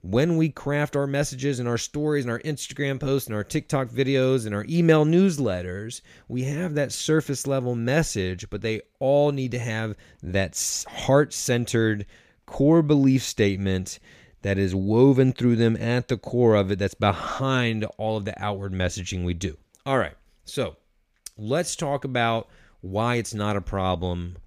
when we craft our messages and our stories and our Instagram posts and our TikTok videos and our email newsletters, we have that surface level message, but they all need to have that heart centered core belief statement that is woven through them at the core of it that's behind all of the outward messaging we do. All right. So, let's talk about why it's not a problem